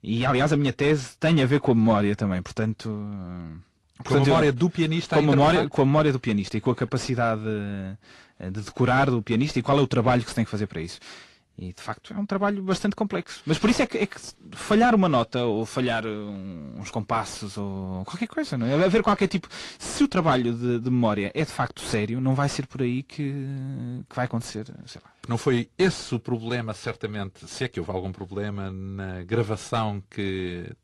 e, aliás, a minha tese tem a ver com a memória também, portanto... Uh, portanto com a memória eu, do pianista. Com a memória, com a memória do pianista e com a capacidade de, de decorar do pianista e qual é o trabalho que se tem que fazer para isso e de facto é um trabalho bastante complexo mas por isso é que, é que falhar uma nota ou falhar uns compassos ou qualquer coisa não é haver qualquer tipo se o trabalho de, de memória é de facto sério não vai ser por aí que que vai acontecer sei lá. não foi esse o problema certamente se é que houve algum problema na gravação que